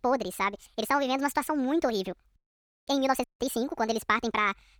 podre sabe eles estavam vivendo uma situação muito horrível em 1975 quando eles partem para